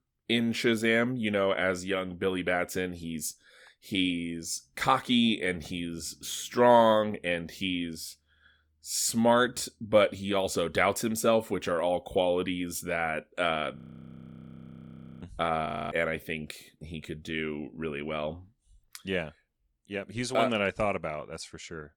in Shazam. You know, as young Billy Batson, he's, he's cocky and he's strong and he's, Smart, but he also doubts himself, which are all qualities that, uh, that Uh, and I think he could do really well. Yeah. Yeah. He's the one uh, that I thought about. That's for sure.